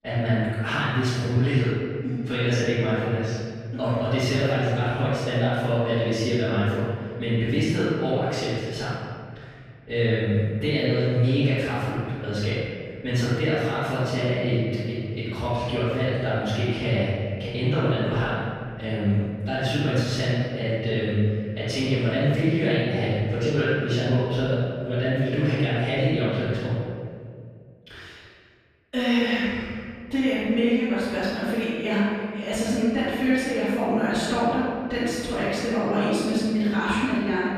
At man har en vis rummelighed, mm. for ellers er det ikke mindfulness. Okay. Op, og det sætter faktisk en ret høj standard for, hvad det vil sige at være mindful. Men bevidsthed og accept sammen, øh, det er allerede et mega kraftfuldt redskab men så derfra for at tage et et, et gjort valg der måske kan kan ændre hvordan du har det øhm, der er det super interessant at øhm, at tænke jamen, hvordan vil du egentlig have det for eksempel hvis jeg må så hvordan vil du have gerne have det i omklædningsrummet øh, det er et mega godt spørgsmål fordi jeg altså sådan den følelse jeg får når jeg står der den tror jeg ikke stemmer overens med sådan mit rationelle jeg